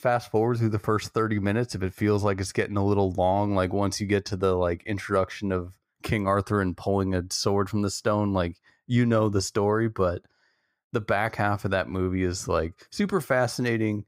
fast forward through the first thirty minutes if it feels like it's getting a little long. Like once you get to the like introduction of King Arthur and pulling a sword from the stone, like you know the story. But the back half of that movie is like super fascinating.